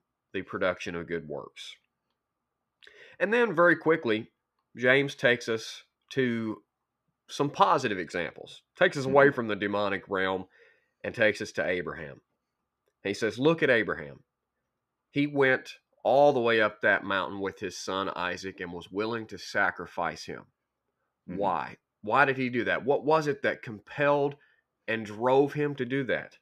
the production of good works. And then, very quickly, James takes us to some positive examples, takes us away from the demonic realm. And takes us to Abraham. He says, Look at Abraham. He went all the way up that mountain with his son Isaac and was willing to sacrifice him. Mm-hmm. Why? Why did he do that? What was it that compelled and drove him to do that?